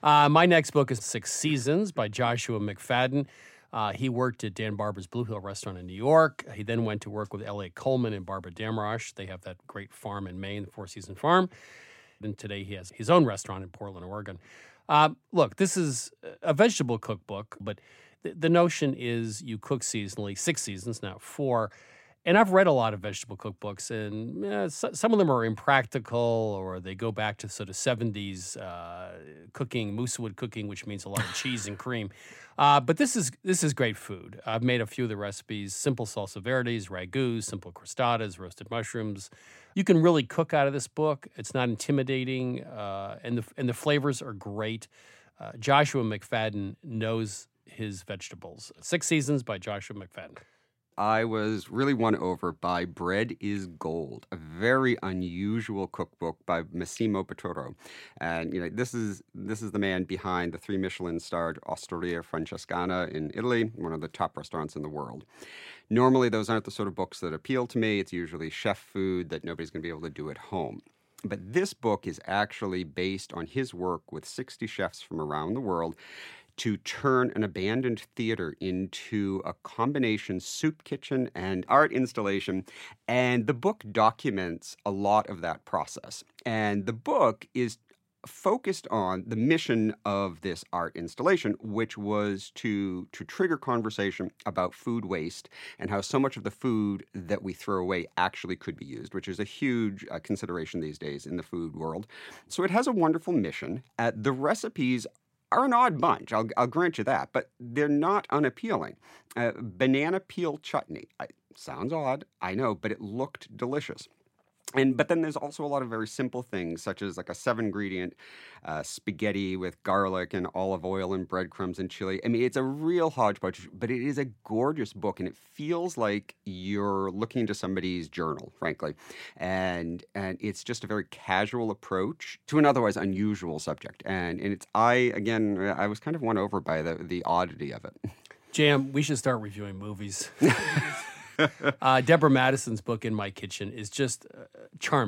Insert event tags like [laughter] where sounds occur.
my next book is Six Seasons by Joshua McFadden. Uh, he worked at Dan Barber's Blue Hill Restaurant in New York. He then went to work with L.A. Coleman and Barbara Damrosch. They have that great farm in Maine, the Four Seasons Farm. And today he has his own restaurant in Portland, Oregon. Uh, look, this is a vegetable cookbook, but th- the notion is you cook seasonally six seasons, not four. And I've read a lot of vegetable cookbooks, and you know, some of them are impractical or they go back to sort of 70s uh, cooking, moosewood cooking, which means a lot of [laughs] cheese and cream. Uh, but this is, this is great food. I've made a few of the recipes, simple salsa verdes, ragu, simple crostatas, roasted mushrooms. You can really cook out of this book. It's not intimidating, uh, and, the, and the flavors are great. Uh, Joshua McFadden knows his vegetables. Six Seasons by Joshua McFadden. [laughs] I was really won over by Bread Is Gold, a very unusual cookbook by Massimo Petoro. and you know this is this is the man behind the three Michelin starred Osteria Francescana in Italy, one of the top restaurants in the world. Normally, those aren't the sort of books that appeal to me. It's usually chef food that nobody's going to be able to do at home. But this book is actually based on his work with sixty chefs from around the world to turn an abandoned theater into a combination soup kitchen and art installation and the book documents a lot of that process and the book is focused on the mission of this art installation which was to, to trigger conversation about food waste and how so much of the food that we throw away actually could be used which is a huge consideration these days in the food world so it has a wonderful mission at the recipes are an odd bunch, I'll, I'll grant you that, but they're not unappealing. Uh, banana peel chutney. I, sounds odd, I know, but it looked delicious and but then there's also a lot of very simple things such as like a seven ingredient uh, spaghetti with garlic and olive oil and breadcrumbs and chili i mean it's a real hodgepodge but it is a gorgeous book and it feels like you're looking into somebody's journal frankly and and it's just a very casual approach to an otherwise unusual subject and and it's i again i was kind of won over by the the oddity of it jam we should start reviewing movies [laughs] Uh, Deborah Madison's book, In My Kitchen, is just uh,